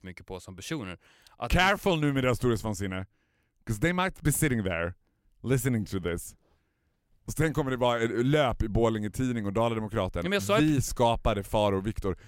mycket på oss som personer. Att Careful vi... nu med det här vansinne! Cause they might be sitting there, listening to this. Och sen kommer det vara löp i tidning och Dalademokraten. Ja, sa... Vi skapade Farao och Viktor